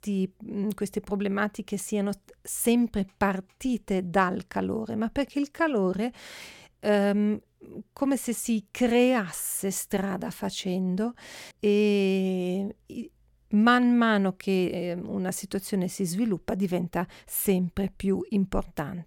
queste problematiche siano sempre partite dal calore, ma perché il calore è ehm, come se si creasse strada facendo e man mano che una situazione si sviluppa diventa sempre più